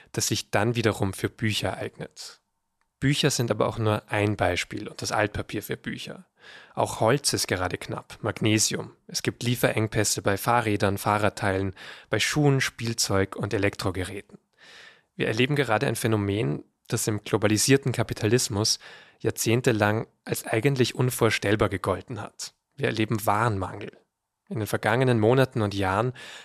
das sich dann wiederum für Bücher eignet. Bücher sind aber auch nur ein Beispiel und das Altpapier für Bücher. Auch Holz ist gerade knapp, Magnesium. Es gibt Lieferengpässe bei Fahrrädern, Fahrradteilen, bei Schuhen, Spielzeug und Elektrogeräten. Wir erleben gerade ein Phänomen, das im globalisierten Kapitalismus jahrzehntelang als eigentlich unvorstellbar gegolten hat. Wir erleben Warenmangel. In den vergangenen Monaten und Jahren